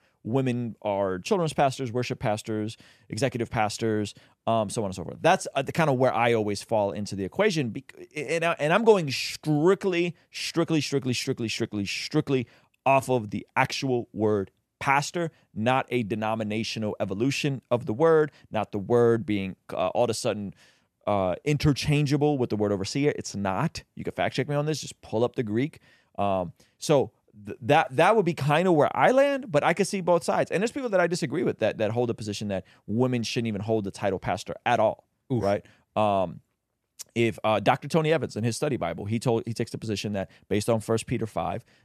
women are children's pastors, worship pastors, executive pastors, um, so on and so forth. That's uh, the kind of where I always fall into the equation. Be- and, I, and I'm going strictly, strictly, strictly, strictly, strictly, strictly off of the actual word pastor not a denominational evolution of the word not the word being uh, all of a sudden uh, interchangeable with the word overseer it's not you can fact check me on this just pull up the greek um, so th- that that would be kind of where i land but i could see both sides and there's people that i disagree with that that hold a position that women shouldn't even hold the title pastor at all right yeah. um, if uh, Dr. Tony Evans in his study Bible, he told he takes the position that based on 1 Peter 5,